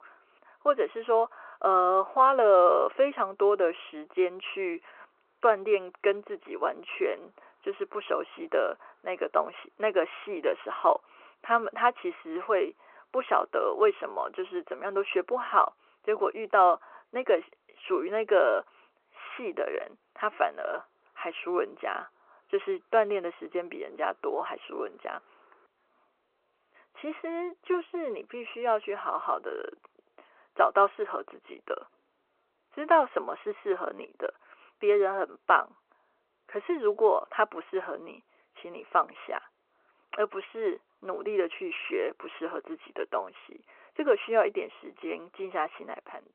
，或者是说，呃，花了非常多的时间去锻炼跟自己完全就是不熟悉的那个东西、那个戏的时候，他们他其实会不晓得为什么，就是怎么样都学不好，结果遇到那个属于那个。细的人，他反而还输人家，就是锻炼的时间比人家多，还输人家。其实就是你必须要去好好的找到适合自己的，知道什么是适合你的。别人很棒，可是如果他不适合你，请你放下，而不是努力的去学不适合自己的东西。这个需要一点时间，静下心来判